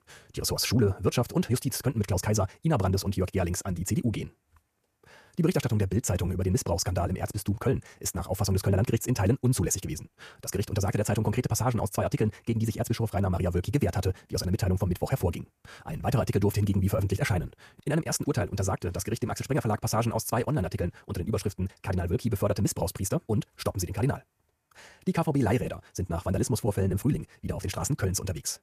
Die Ressorts Schule, Wirtschaft und Justiz könnten mit Klaus Kaiser, Ina Brandes und Jörg Gerlings an die CDU gehen. Die Berichterstattung der Bildzeitung über den Missbrauchskandal im Erzbistum Köln ist nach Auffassung des Kölner Landgerichts in Teilen unzulässig gewesen. Das Gericht untersagte der Zeitung konkrete Passagen aus zwei Artikeln, gegen die sich Erzbischof Rainer Maria Wölki gewehrt hatte, die aus einer Mitteilung vom Mittwoch hervorging. Ein weiterer Artikel durfte hingegen wie veröffentlicht erscheinen. In einem ersten Urteil untersagte das Gericht dem Axel Springer Verlag Passagen aus zwei Online-Artikeln unter den Überschriften Kardinal Wölkie beförderte Missbrauchspriester und Stoppen Sie den Kardinal. Die KVB Leihräder sind nach Vandalismusvorfällen im Frühling wieder auf den Straßen Kölns unterwegs.